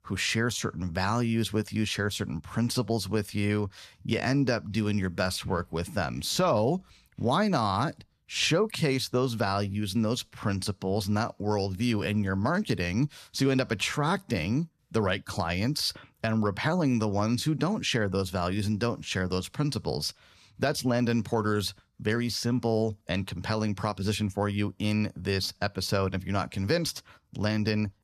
who share certain values with you, share certain principles with you, you end up doing your best work with them. So, why not showcase those values and those principles and that worldview in your marketing? So, you end up attracting the right clients and repelling the ones who don't share those values and don't share those principles. That's Landon Porter's very simple and compelling proposition for you in this episode. And if you're not convinced, Landon